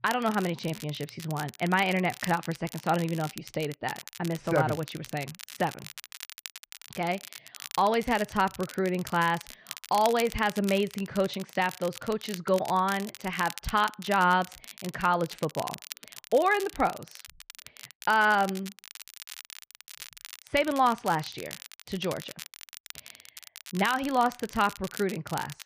I don't know how many championships he's won. And my internet cut out for a second, so I don't even know if you stated that. I missed a Seven. lot of what you were saying. Seven. Okay? Always had a top recruiting class. Always has amazing coaching staff. Those coaches go on to have top jobs in college football. Or in the pros. Um, Saban lost last year to Georgia. Now he lost the top recruiting class.